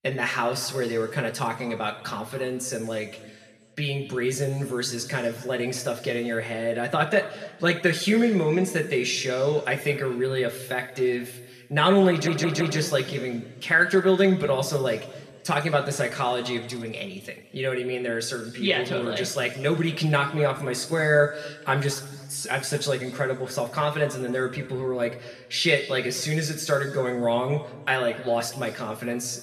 in the house, where they were kind of talking about confidence and like being brazen versus kind of letting stuff get in your head. I thought that like the human moments that they show, I think, are really effective. Not only just like giving character building, but also like. Talking about the psychology of doing anything. You know what I mean? There are certain people yeah, totally. who are just like, nobody can knock me off my square. I'm just, I have such like incredible self confidence. And then there are people who are like, shit, like as soon as it started going wrong, I like lost my confidence